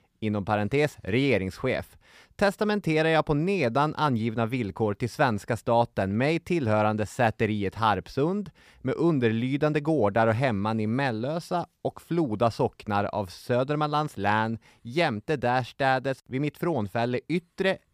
inom parentes regeringschef testamenterar jag på nedan angivna villkor till svenska staten mig tillhörande säteriet Harpsund med underlydande gårdar och hemman i Mellösa och Floda socknar av Södermanlands län jämte därstädes vid mitt frånfälle yttre